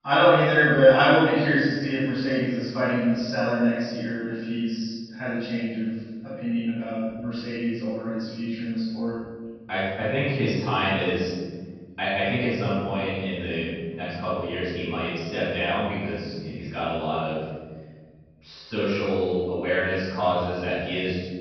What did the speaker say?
i don't either but i will be curious to see if mercedes is fighting in the cellar next year if he's has a change of opinion about mercedes or his future in the sport I, I think his time is. I, I think at some point in the next couple of years, he might step down because you know, he's got a lot of social awareness causes that he is